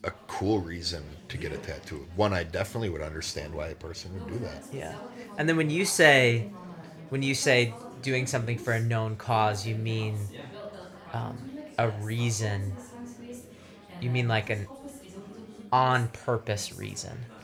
a cool reason to get a tattoo. One I definitely would understand why a person would do that. Yeah. And then when you say when you say doing something for a known cause, you mean um a reason you mean like an on purpose reason.